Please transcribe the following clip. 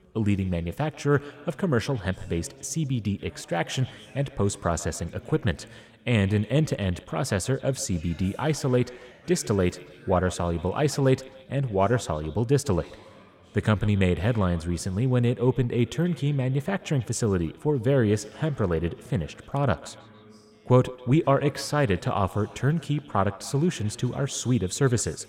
A leading manufacturer of commercial hemp based CBD extraction and post processing equipment, and an end to end processor of CBD isolate, distillate, water soluble isolate, and water soluble distillate. The company made headlines recently when it opened a turnkey manufacturing facility for various hemp related finished products. Quote, We are excited to offer turnkey product solutions to our suite of services,